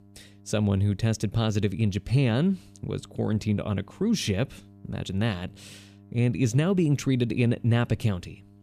Someone who tested positive in Japan was quarantined on a cruise ship, imagine that, and is now being treated in Napa County.